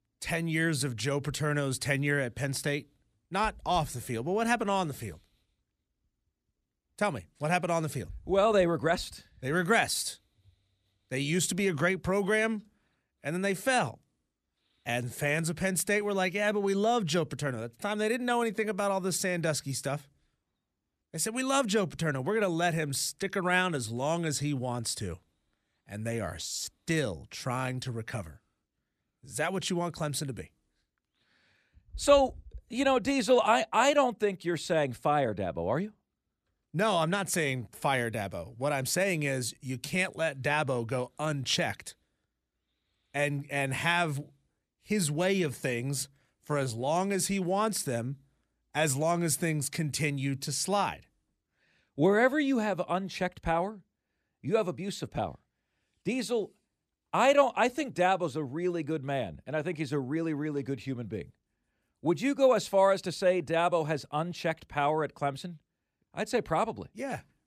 10 years of Joe Paterno's tenure at Penn State? Not off the field, but what happened on the field? Tell me, what happened on the field? Well, they regressed. They regressed. They used to be a great program, and then they fell. And fans of Penn State were like, yeah, but we love Joe Paterno. At the time they didn't know anything about all this Sandusky stuff. They said, we love Joe Paterno. We're gonna let him stick around as long as he wants to. And they are still trying to recover. Is that what you want Clemson to be? So, you know, Diesel, I, I don't think you're saying fire Dabo, are you? No, I'm not saying fire Dabo. What I'm saying is you can't let Dabo go unchecked and and have his way of things for as long as he wants them, as long as things continue to slide. Wherever you have unchecked power, you have abuse of power. Diesel, I don't I think Dabo's a really good man, and I think he's a really, really good human being. Would you go as far as to say Dabo has unchecked power at Clemson? I'd say probably. Yeah.